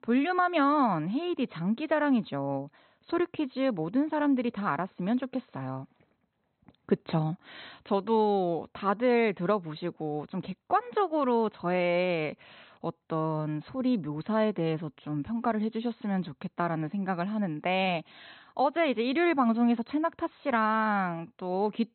볼륨하면 헤이디 장기자랑이죠. 소리 퀴즈 모든 사람들이 다 알았으면 좋겠어요. 그쵸. 저도 다들 들어보시고 좀 객관적으로 저의 어떤 소리 묘사에 대해서 좀 평가를 해주셨으면 좋겠다라는 생각을 하는데 어제 이제 일요일 방송에서 최낙타 씨랑 또